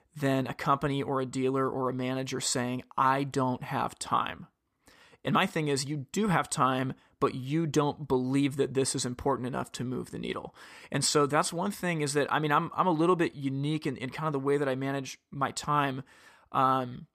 than a company or a dealer or a manager saying, I don't have time and my thing is you do have time, but you don't believe that this is important enough to move the needle and so that's one thing is that i mean i'm I'm a little bit unique in, in kind of the way that I manage my time um,